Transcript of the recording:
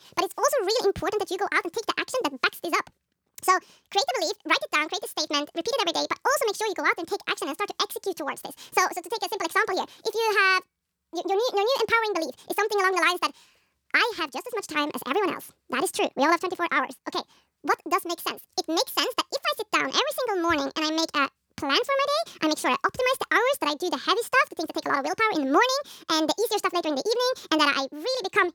but it's also really important that you go out and take the action that backs this up so create a belief write it down create a statement repeat it every day but also make sure you go out and take action and start to execute towards this so so to take a simple example here if you have your new, your new empowering belief is something along the lines that I have just as much time as everyone else. That is true. We all have twenty-four hours. Okay, what does make sense? It makes sense that if I sit down every single morning and I make a plan for my day, I make sure I optimize the hours that I do the heavy stuff, the things that take a lot of willpower in the morning, and the easier stuff later in the evening, and that I really become